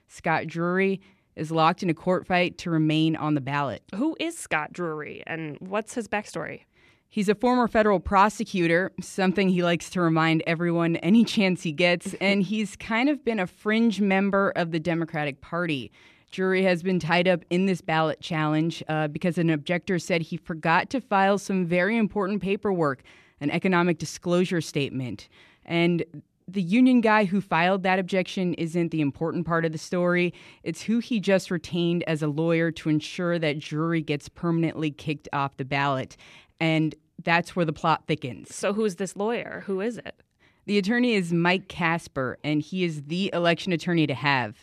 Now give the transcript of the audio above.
Scott Drury, is locked in a court fight to remain on the ballot. Who is Scott Drury, and what's his backstory? He's a former federal prosecutor, something he likes to remind everyone any chance he gets, and he's kind of been a fringe member of the Democratic Party. Jury has been tied up in this ballot challenge uh, because an objector said he forgot to file some very important paperwork, an economic disclosure statement. And the union guy who filed that objection isn't the important part of the story. It's who he just retained as a lawyer to ensure that jury gets permanently kicked off the ballot. And that's where the plot thickens. So, who is this lawyer? Who is it? The attorney is Mike Casper, and he is the election attorney to have.